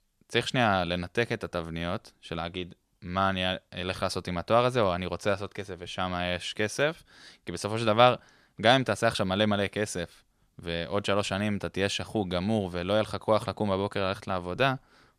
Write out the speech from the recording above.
צריך שנייה לנתק את התבניות של להגיד מה אני אלך לעשות עם התואר הזה, או אני רוצה לעשות כסף ושם יש כסף, כי בסופו של דבר, גם אם תעשה עכשיו מלא מלא כסף, ועוד שלוש שנים אתה תהיה שחור גמור, ולא יהיה לך כוח לקום בבוקר ללכת לעבודה,